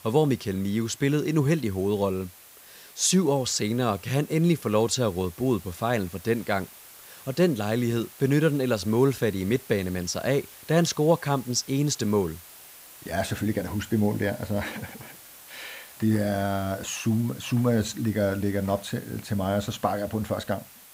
og hvor Michael Mio spillede en uheldig hovedrolle. Syv år senere kan han endelig få lov til at råde boet på fejlen fra dengang. Og den lejlighed benytter den ellers målfattige midtbanemænd sig af, da han scorer kampens eneste mål. Ja, selvfølgelig kan jeg huske det mål der. Altså, det er at ligger, ligger til, mig, og så sparker jeg på den første gang,